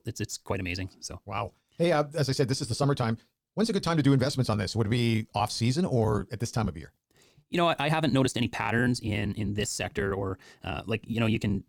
It's it's quite amazing. So wow. Hey, uh, as I said, this is the summertime. When's a good time to do investments on this? Would it be off season or at this time of year? You know, I, I haven't noticed any patterns in in this sector, or uh, like you know, you can